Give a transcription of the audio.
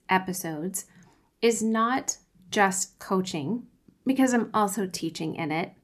episodes is not just coaching because i'm also teaching in it